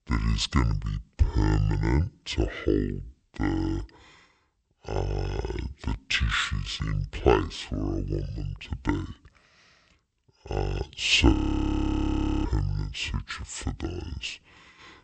that is going to be permanent to hold the uh, the tissues in place where I want them to be. Uh, so permanent suture for those.